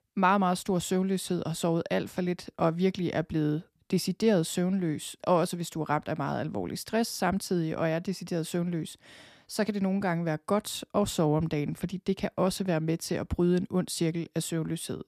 meget, meget stor søvnløshed og sovet alt for lidt, og virkelig er blevet decideret søvnløs, og også hvis du er ramt af meget alvorlig stress samtidig, og er decideret søvnløs, så kan det nogle gange være godt at sove om dagen, fordi det kan også være med til at bryde en ond cirkel af søvnløshed.